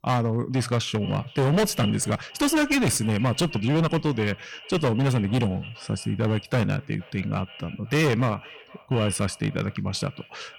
あの、ディスカッションはって思ってたんですが、一つだけですね、まあ、ちょっと重要なことで、ちょっと皆さんで議論させていただきたいなという点があったので、まあ、加えさせていたただきましたと